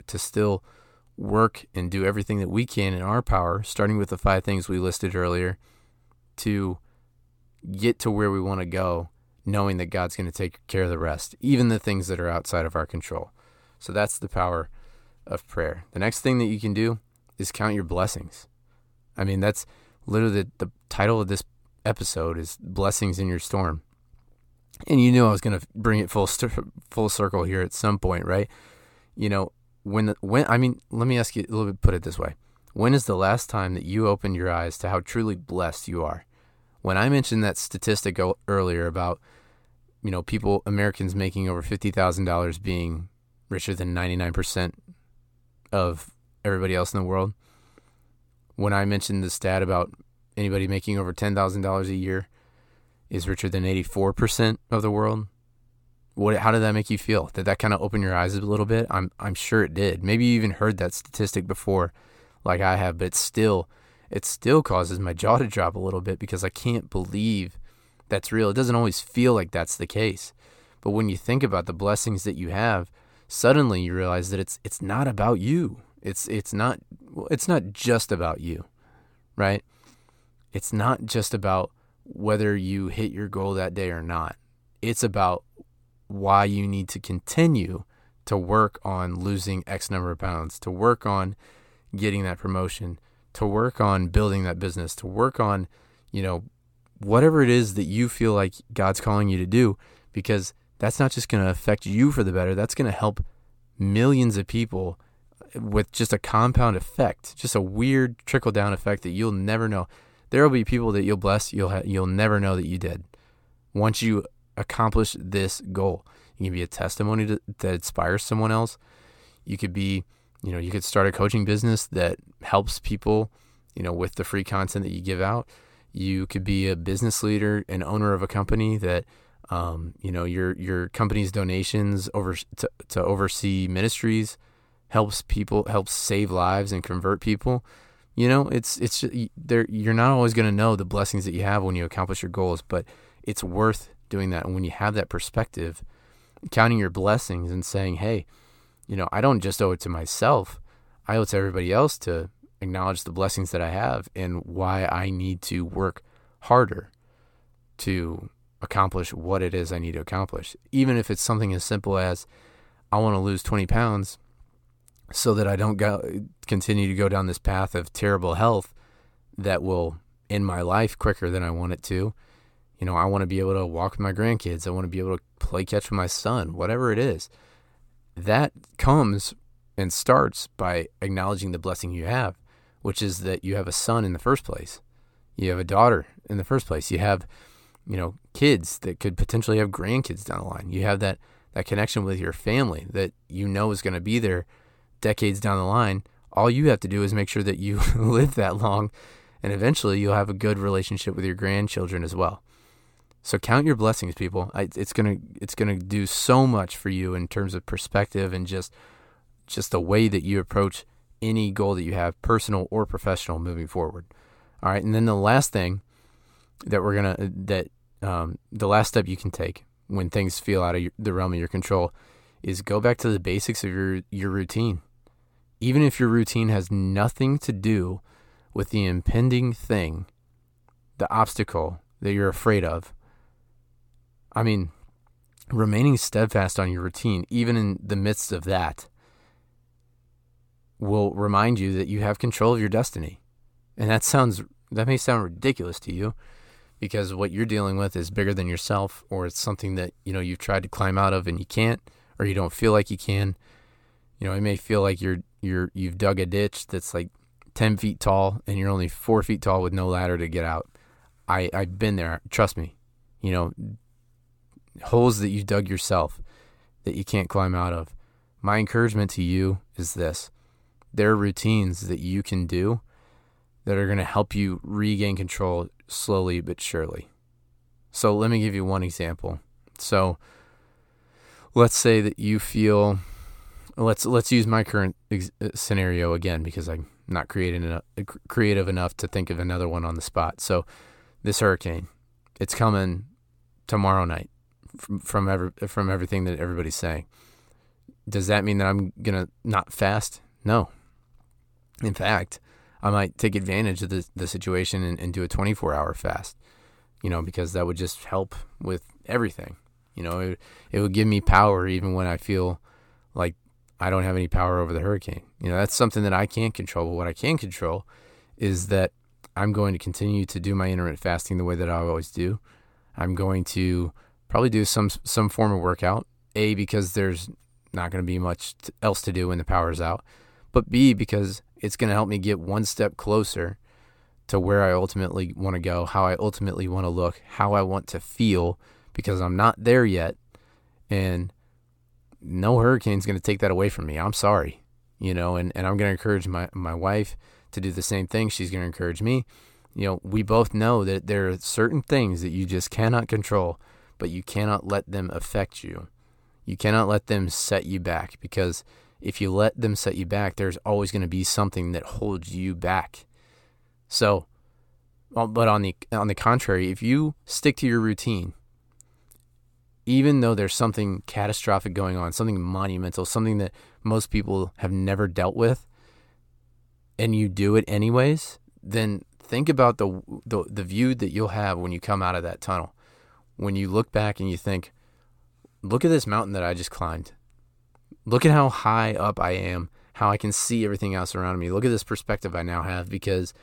to still work and do everything that we can in our power, starting with the five things we listed earlier, to get to where we want to go, knowing that god's going to take care of the rest, even the things that are outside of our control. so that's the power of prayer. the next thing that you can do is count your blessings. i mean, that's literally the, the title of this episode is blessings in your storm. And you knew I was going to bring it full full circle here at some point, right? you know when the, when I mean let me ask you a little bit, put it this way when is the last time that you opened your eyes to how truly blessed you are? when I mentioned that statistic earlier about you know people Americans making over fifty thousand dollars being richer than ninety nine percent of everybody else in the world, when I mentioned the stat about anybody making over ten thousand dollars a year. Is richer than eighty four percent of the world. What? How did that make you feel? Did that kind of open your eyes a little bit? I'm I'm sure it did. Maybe you even heard that statistic before, like I have. But still, it still causes my jaw to drop a little bit because I can't believe that's real. It doesn't always feel like that's the case, but when you think about the blessings that you have, suddenly you realize that it's it's not about you. It's it's not it's not just about you, right? It's not just about whether you hit your goal that day or not it's about why you need to continue to work on losing x number of pounds to work on getting that promotion to work on building that business to work on you know whatever it is that you feel like god's calling you to do because that's not just going to affect you for the better that's going to help millions of people with just a compound effect just a weird trickle down effect that you'll never know there will be people that you'll bless. You'll ha- you'll never know that you did. Once you accomplish this goal, you can be a testimony that inspires someone else. You could be, you know, you could start a coaching business that helps people. You know, with the free content that you give out, you could be a business leader and owner of a company that, um, you know, your your company's donations over to, to oversee ministries helps people helps save lives and convert people. You know, it's it's there, you're not always going to know the blessings that you have when you accomplish your goals, but it's worth doing that. And when you have that perspective, counting your blessings and saying, "Hey, you know, I don't just owe it to myself; I owe it to everybody else" to acknowledge the blessings that I have and why I need to work harder to accomplish what it is I need to accomplish. Even if it's something as simple as I want to lose twenty pounds, so that I don't go. Continue to go down this path of terrible health that will end my life quicker than I want it to. You know, I want to be able to walk with my grandkids. I want to be able to play catch with my son, whatever it is. That comes and starts by acknowledging the blessing you have, which is that you have a son in the first place, you have a daughter in the first place, you have, you know, kids that could potentially have grandkids down the line, you have that, that connection with your family that you know is going to be there decades down the line. All you have to do is make sure that you live that long, and eventually you'll have a good relationship with your grandchildren as well. So count your blessings, people. I, it's gonna it's gonna do so much for you in terms of perspective and just just the way that you approach any goal that you have, personal or professional, moving forward. All right. And then the last thing that we're gonna that um, the last step you can take when things feel out of your, the realm of your control is go back to the basics of your your routine even if your routine has nothing to do with the impending thing the obstacle that you're afraid of i mean remaining steadfast on your routine even in the midst of that will remind you that you have control of your destiny and that sounds that may sound ridiculous to you because what you're dealing with is bigger than yourself or it's something that you know you've tried to climb out of and you can't or you don't feel like you can you know it may feel like you're you're, you've dug a ditch that's like 10 feet tall and you're only four feet tall with no ladder to get out. I, I've been there trust me you know holes that you dug yourself that you can't climb out of. My encouragement to you is this there are routines that you can do that are gonna help you regain control slowly but surely. So let me give you one example. So let's say that you feel. Let's let's use my current ex- scenario again because I'm not creative enough, creative enough to think of another one on the spot. So, this hurricane, it's coming tomorrow night from from, every, from everything that everybody's saying. Does that mean that I'm gonna not fast? No. In fact, I might take advantage of the, the situation and, and do a 24 hour fast. You know, because that would just help with everything. You know, it, it would give me power even when I feel like I don't have any power over the hurricane. You know that's something that I can't control. But what I can control is that I'm going to continue to do my intermittent fasting the way that I always do. I'm going to probably do some some form of workout. A because there's not going to be much else to do when the power's out. But B because it's going to help me get one step closer to where I ultimately want to go, how I ultimately want to look, how I want to feel. Because I'm not there yet, and no hurricane's going to take that away from me i'm sorry you know and, and i'm going to encourage my, my wife to do the same thing she's going to encourage me you know we both know that there are certain things that you just cannot control but you cannot let them affect you you cannot let them set you back because if you let them set you back there's always going to be something that holds you back so but on the on the contrary if you stick to your routine even though there's something catastrophic going on, something monumental, something that most people have never dealt with, and you do it anyways, then think about the, the the view that you'll have when you come out of that tunnel. When you look back and you think, "Look at this mountain that I just climbed. Look at how high up I am. How I can see everything else around me. Look at this perspective I now have because